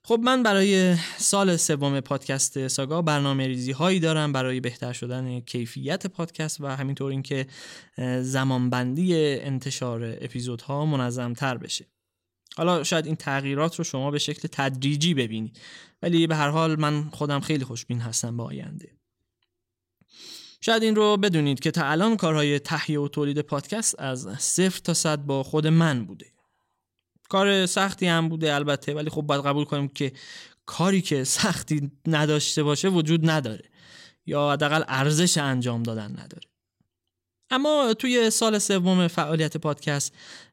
خب من برای سال سوم پادکست ساگا برنامه ریزی هایی دارم برای بهتر شدن کیفیت پادکست و همینطور اینکه زمانبندی انتشار اپیزودها منظم تر بشه حالا شاید این تغییرات رو شما به شکل تدریجی ببینید ولی به هر حال من خودم خیلی خوشبین هستم با آینده شاید این رو بدونید که تا الان کارهای تهیه و تولید پادکست از صفر تا صد با خود من بوده کار سختی هم بوده البته ولی خب باید قبول کنیم که کاری که سختی نداشته باشه وجود نداره یا حداقل ارزش انجام دادن نداره اما توی سال سوم فعالیت پادکست